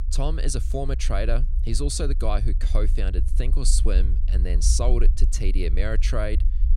Tom is a former trader. He's also the guy who co-founded Think or Swim and then sold it to TD Ameritrade